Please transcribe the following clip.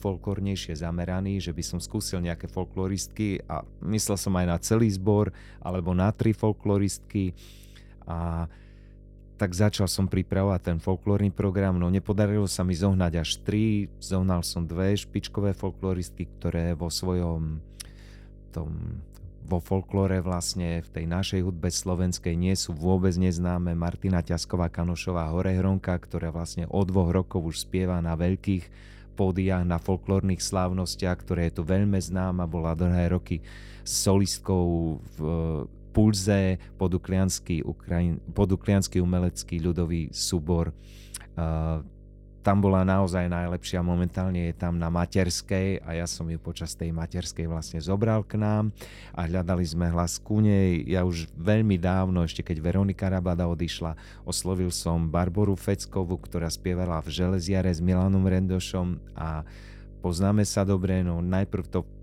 zameraný že by som skúsil nejaké folkloristky a myslel som aj na celý zbor alebo na tri folkloristky a tak začal som pripravovať ten folklórny program, no nepodarilo sa mi zohnať až tri, zohnal som dve špičkové folkloristky, ktoré vo svojom tom, vo folklóre vlastne v tej našej hudbe slovenskej nie sú vôbec neznáme, Martina Ťasková-Kanošová Horehronka, ktorá vlastne o dvoch rokov už spieva na veľkých na folklórnych slávnostiach, ktoré je tu veľmi známa, bola dlhé roky solistkou v uh, pulze poduklianský, Ukraj, poduklianský umelecký ľudový súbor. Uh, tam bola naozaj najlepšia momentálne je tam na materskej a ja som ju počas tej materskej vlastne zobral k nám a hľadali sme hlas ku nej. Ja už veľmi dávno, ešte keď Veronika Rabada odišla, oslovil som Barboru Feckovu, ktorá spievala v Železiare s Milanom Rendošom a poznáme sa dobre, no najprv to